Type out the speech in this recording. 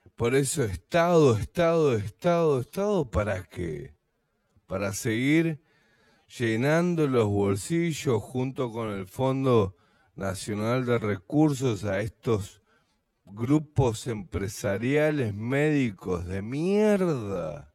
Por eso, Estado, Estado, Estado, Estado, ¿para qué? Para seguir llenando los bolsillos junto con el Fondo Nacional de Recursos a estos grupos empresariales médicos de mierda,